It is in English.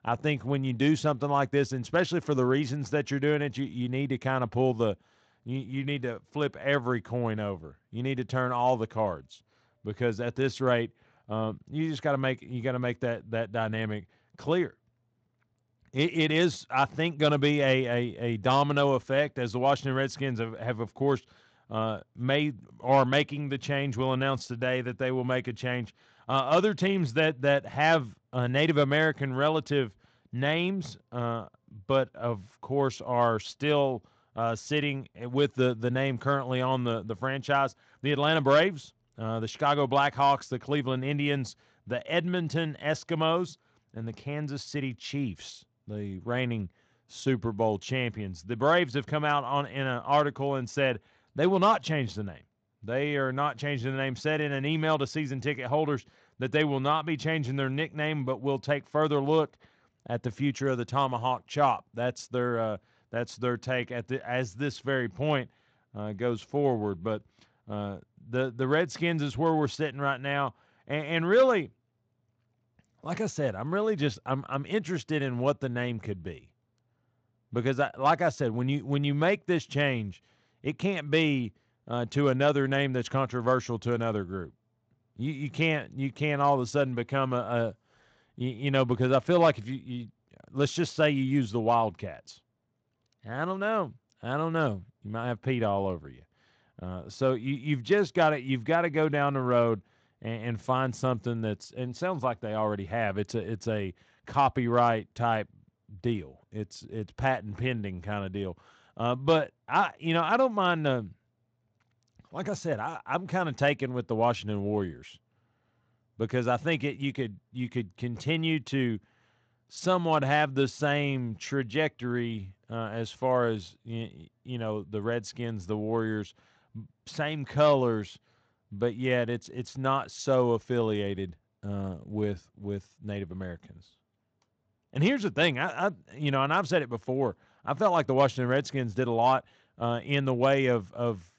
i think when you do something like this and especially for the reasons that you're doing it you, you need to kind of pull the you, you need to flip every coin over you need to turn all the cards because at this rate um, you just got to make you got to make that that dynamic clear it, it is i think going to be a, a, a domino effect as the washington redskins have, have of course uh, made are making the change. Will announce today that they will make a change. Uh, other teams that that have uh, Native American relative names, uh, but of course are still uh, sitting with the, the name currently on the, the franchise. The Atlanta Braves, uh, the Chicago Blackhawks, the Cleveland Indians, the Edmonton Eskimos, and the Kansas City Chiefs, the reigning Super Bowl champions. The Braves have come out on in an article and said. They will not change the name. They are not changing the name. Said in an email to season ticket holders that they will not be changing their nickname, but will take further look at the future of the Tomahawk Chop. That's their uh, that's their take at the, as this very point uh, goes forward. But uh, the the Redskins is where we're sitting right now, and, and really, like I said, I'm really just I'm I'm interested in what the name could be because, I, like I said, when you when you make this change. It can't be uh, to another name that's controversial to another group. You you can't you can't all of a sudden become a, a you, you know, because I feel like if you, you let's just say you use the Wildcats, I don't know, I don't know. You might have Pete all over you. Uh, so you have just got to You've got to go down the road and, and find something that's. And it sounds like they already have. It's a it's a copyright type deal. It's it's patent pending kind of deal. Uh, but I, you know, I don't mind. Uh, like I said, I, I'm kind of taken with the Washington Warriors because I think it you could you could continue to somewhat have the same trajectory uh, as far as you know the Redskins, the Warriors, same colors, but yet it's it's not so affiliated uh, with with Native Americans. And here's the thing, I, I, you know, and I've said it before. I felt like the Washington Redskins did a lot uh, in the way of of